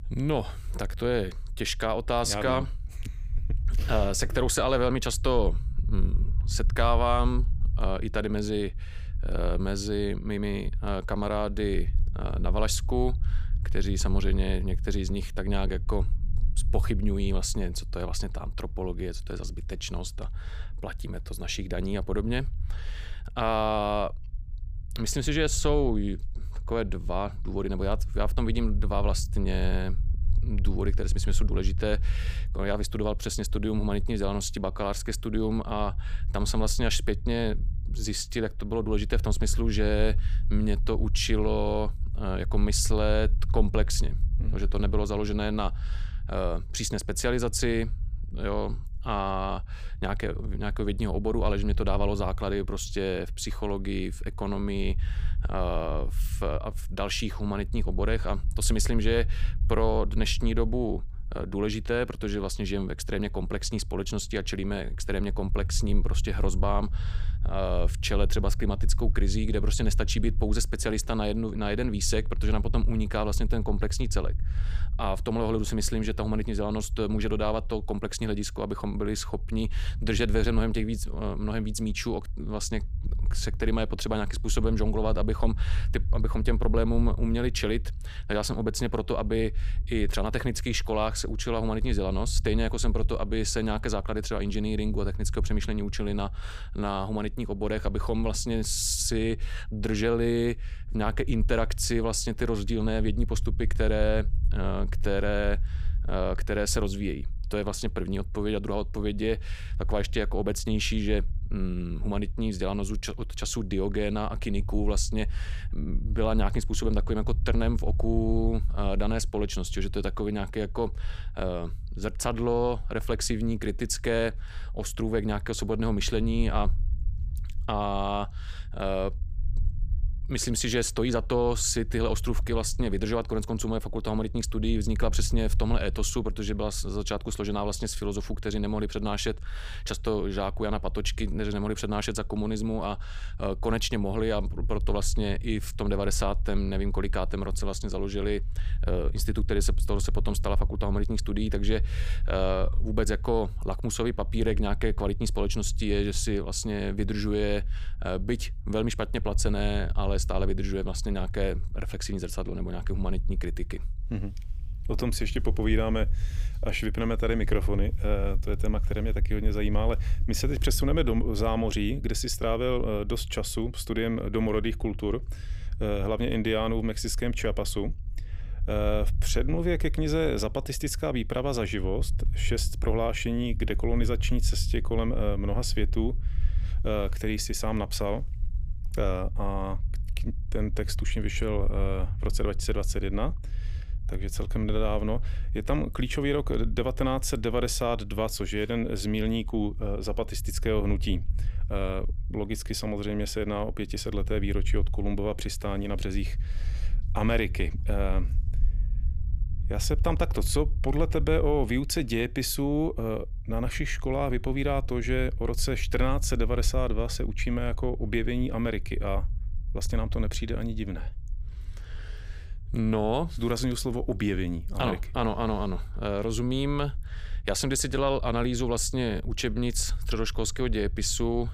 No, tak to je těžká otázka, se kterou se ale velmi často setkávám i tady mezi, mezi mými kamarády na Valašsku, kteří samozřejmě, někteří z nich tak nějak jako pochybňují vlastně, co to je vlastně ta antropologie, co to je za zbytečnost a platíme to z našich daní a podobně. A Myslím si, že jsou takové dva důvody, nebo já, já v tom vidím dva vlastně důvody, které si myslím, že jsou důležité. Já vystudoval přesně studium humanitní vzdělanosti, bakalářské studium a tam jsem vlastně až zpětně zjistil, jak to bylo důležité v tom smyslu, že mě to učilo jako myslet komplexně, hmm. že to nebylo založené na uh, přísné specializaci, jo a nějakého nějaké vědního oboru, ale že mě to dávalo základy prostě v psychologii, v ekonomii a v, a v dalších humanitních oborech a to si myslím, že je pro dnešní dobu důležité, protože vlastně žijeme v extrémně komplexní společnosti a čelíme extrémně komplexním prostě hrozbám, v čele třeba s klimatickou krizí, kde prostě nestačí být pouze specialista na, jednu, na jeden výsek, protože nám potom uniká vlastně ten komplexní celek. A v tomhle ohledu si myslím, že ta humanitní zelenost může dodávat to komplexní hledisko, abychom byli schopni držet ve hře mnohem, těch víc, mnohem víc míčů, vlastně, se kterými je potřeba nějakým způsobem žonglovat, abychom, ty, abychom těm problémům uměli čelit. A já jsem obecně proto, aby i třeba na technických školách se učila humanitní zelenost, stejně jako jsem proto, aby se nějaké základy třeba inženýringu a technického přemýšlení učily na, na humanitní oborech, abychom vlastně si drželi v nějaké interakci vlastně ty rozdílné vědní postupy, které, které, které se rozvíjejí. To je vlastně první odpověď. A druhá odpověď je taková ještě jako obecnější, že humanitní vzdělanost od času Diogéna a kyniků vlastně byla nějakým způsobem takovým jako trnem v oku dané společnosti, že to je takové nějaké jako zrcadlo reflexivní, kritické, ostrůvek nějakého svobodného myšlení a Uh, uh... Myslím si, že stojí za to si tyhle ostrovky vlastně vydržovat. Konec konců moje fakulta humanitních studií vznikla přesně v tomhle etosu, protože byla z za začátku složená vlastně z filozofů, kteří nemohli přednášet, často žáku Jana Patočky, kteří nemohli přednášet za komunismu a konečně mohli a proto vlastně i v tom 90. nevím kolikátém roce vlastně založili institut, který se, toho se potom stala fakulta humanitních studií. Takže vůbec jako lakmusový papírek nějaké kvalitní společnosti je, že si vlastně vydržuje byť velmi špatně placené, ale stále vydržuje vlastně nějaké reflexivní zrcadlo nebo nějaké humanitní kritiky. Mm-hmm. – O tom si ještě popovídáme, až vypneme tady mikrofony. To je téma, které mě taky hodně zajímá, ale my se teď přesuneme do zámoří, kde si strávil dost času studiem domorodých kultur, hlavně indiánů v mexickém Chiapasu. V předmluvě ke knize Zapatistická výprava za živost šest prohlášení k dekolonizační cestě kolem mnoha světů, který si sám napsal a k ten text už vyšel v roce 2021, takže celkem nedávno. Je tam klíčový rok 1992, což je jeden z milníků zapatistického hnutí. Logicky samozřejmě se jedná o pětisetleté výročí od Kolumbova přistání na březích Ameriky. Já se ptám takto, co podle tebe o výuce dějepisů na našich školách vypovídá to, že o roce 1492 se učíme jako objevení Ameriky a vlastně nám to nepřijde ani divné. No, zdůraznuju slovo objevení. Ano, ano, ano, ano, Rozumím. Já jsem když si dělal analýzu vlastně učebnic středoškolského dějepisu.